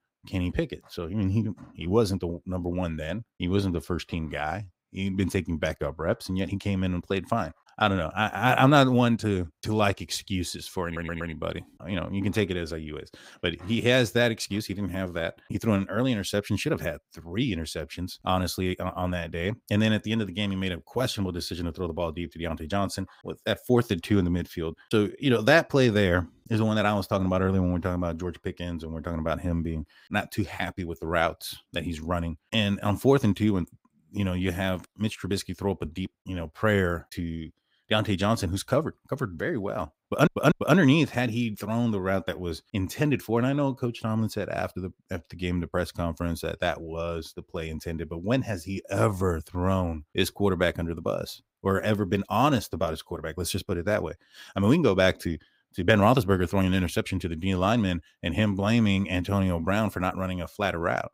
Kenny Pickett. So I mean, he he wasn't the number one then. He wasn't the first team guy. He'd been taking backup reps and yet he came in and played fine. I don't know. I, I, I'm not one to to like excuses for anybody. You know, you can take it as i as. But he has that excuse. He didn't have that. He threw an early interception. Should have had three interceptions, honestly, on, on that day. And then at the end of the game, he made a questionable decision to throw the ball deep to Deontay Johnson with that fourth and two in the midfield. So you know that play there is the one that I was talking about earlier when we're talking about George Pickens and we're talking about him being not too happy with the routes that he's running. And on fourth and two, and you know, you have Mitch Trubisky throw up a deep, you know, prayer to Deontay Johnson, who's covered covered very well, but underneath, had he thrown the route that was intended for? And I know Coach Tomlin said after the after the game, the press conference that that was the play intended. But when has he ever thrown his quarterback under the bus, or ever been honest about his quarterback? Let's just put it that way. I mean, we can go back to. See Ben Roethlisberger throwing an interception to the D lineman and him blaming Antonio Brown for not running a flatter